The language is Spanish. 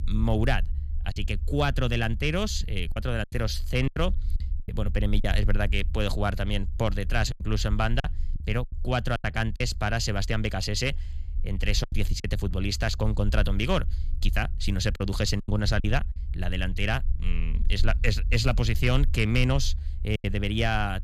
Mourad. Así que cuatro delanteros, eh, cuatro delanteros centro. Eh, bueno, Peremilla es verdad que puede jugar también por detrás o incluso en banda, pero cuatro atacantes para Sebastián Becasese entre esos 17 futbolistas con contrato en vigor. Quizá si no se produjese ninguna salida, la delantera mmm, es, la, es, es la posición que menos eh, debería